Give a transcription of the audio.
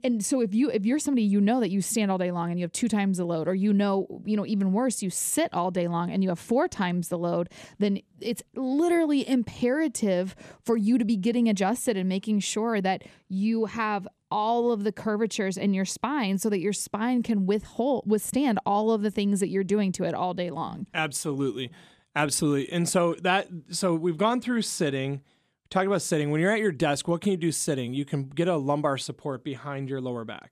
and so if you if you're somebody you know that you stand all day long and you have two times the load or you know, you know, even worse, you sit all day long and you have four times the load, then it's literally imperative for you to be getting adjusted and making sure that you have all of the curvatures in your spine so that your spine can withhold withstand all of the things that you're doing to it all day long. Absolutely. Absolutely. And okay. so that so we've gone through sitting talking about sitting, when you're at your desk, what can you do sitting? You can get a lumbar support behind your lower